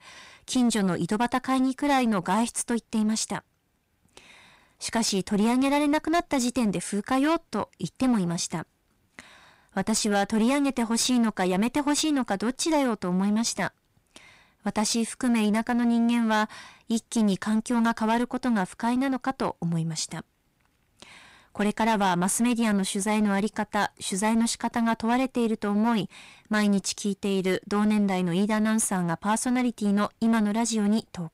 近所の井戸端会議くらいの外出と言っていました。しかし取り上げられなくなった時点で風化よと言ってもいました。私は取り上げてほしいのかやめてほしいのかどっちだよと思いました。私含め田舎の人間は一気に環境が変わることが不快なのかと思いました。これからはマスメディアの取材のあり方、取材の仕方が問われていると思い、毎日聞いている同年代の飯田アナウンサーがパーソナリティの今のラジオに投